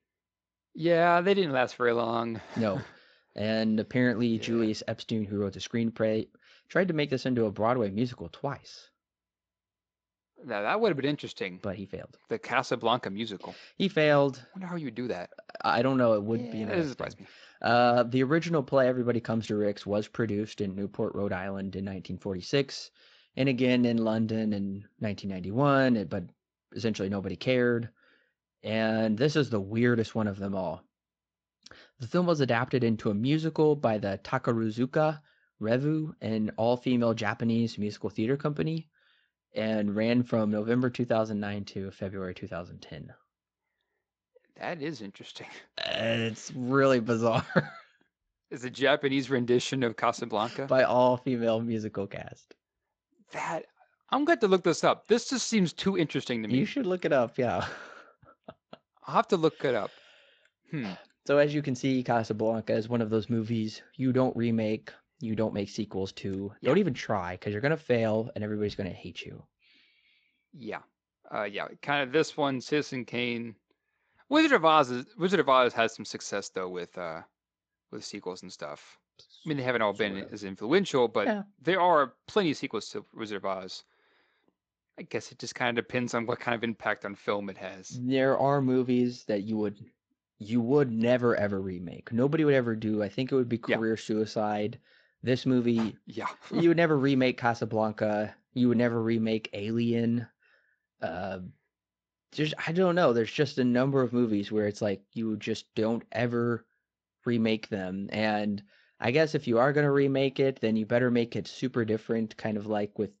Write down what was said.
Yeah, they didn't last very long. no. And apparently Julius yeah. Epstein, who wrote the screenplay, tried to make this into a Broadway musical twice. Now, that would have been interesting. But he failed. The Casablanca musical. He failed. I wonder how you'd do that. I don't know. It would yeah, be an surprise me. Uh, the original play Everybody Comes to Ricks was produced in Newport, Rhode Island in 1946, and again in London in 1991, it, but essentially nobody cared and this is the weirdest one of them all the film was adapted into a musical by the Takaruzuka Revu, an all-female japanese musical theater company and ran from november 2009 to february 2010 that is interesting uh, it's really bizarre it's a japanese rendition of casablanca by all-female musical cast that i'm glad to look this up this just seems too interesting to me you should look it up yeah I will have to look it up. Hmm. So as you can see, Casablanca is one of those movies you don't remake, you don't make sequels to, yeah. don't even try because you're gonna fail and everybody's gonna hate you. Yeah, uh, yeah. Kind of this one, Sis and Kane. Wizard of Oz is, Wizard of Oz has some success though with uh, with sequels and stuff. I mean, they haven't all been sort of. as influential, but yeah. there are plenty of sequels to Wizard of Oz i guess it just kind of depends on what kind of impact on film it has there are movies that you would you would never ever remake nobody would ever do i think it would be career yeah. suicide this movie yeah you would never remake casablanca you would never remake alien uh, just, i don't know there's just a number of movies where it's like you just don't ever remake them and i guess if you are going to remake it then you better make it super different kind of like with